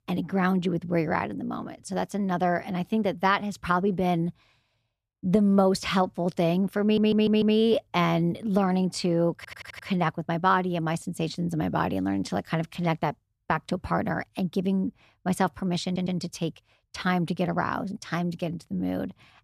and it grounds you with where you're at in the moment. So that's another. And I think that that has probably been the most helpful thing for me. And learning to connect with my body and my sensations in my body, and learning to like kind of connect that back to a partner, and giving myself permission to take. Time to get aroused, and time to get into the mood